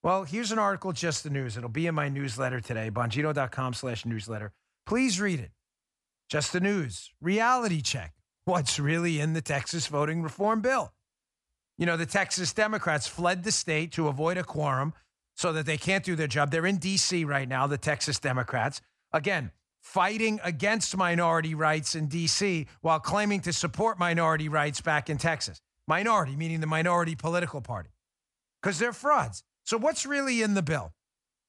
Well, here's an article, just the news. It'll be in my newsletter today, slash newsletter. Please read it. Just the news. Reality check. What's really in the Texas voting reform bill? You know, the Texas Democrats fled the state to avoid a quorum. So, that they can't do their job. They're in DC right now, the Texas Democrats. Again, fighting against minority rights in DC while claiming to support minority rights back in Texas. Minority, meaning the minority political party, because they're frauds. So, what's really in the bill?